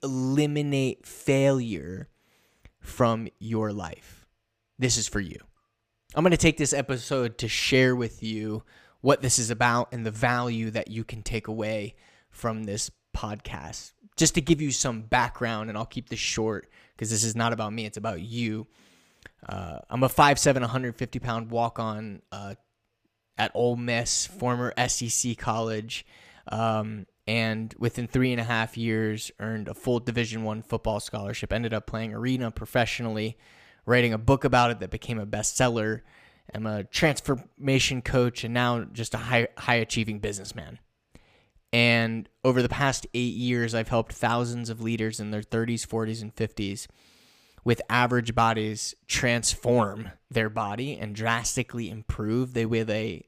eliminate failure from your life. This is for you. I'm going to take this episode to share with you what this is about and the value that you can take away from this Podcast. Just to give you some background, and I'll keep this short because this is not about me, it's about you. Uh, I'm a 5'7, 150 pound walk on uh, at Ole Miss, former SEC college, um, and within three and a half years earned a full Division one football scholarship. Ended up playing arena professionally, writing a book about it that became a bestseller. I'm a transformation coach and now just a high, high achieving businessman. And over the past eight years, I've helped thousands of leaders in their 30s, 40s, and 50s with average bodies transform their body and drastically improve the way they